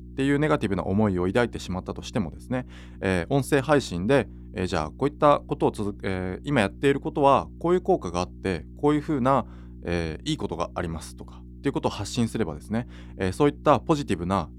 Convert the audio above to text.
っていうネガティブな思いを抱いてしまったとしてもですね、えー、音声配信で、えー、じゃあこういったことを、えー、今やっていることはこういう効果があってこういうふうな、えー、いいことがありますとかっていうことを発信すればですね、えー、そういったポジティブな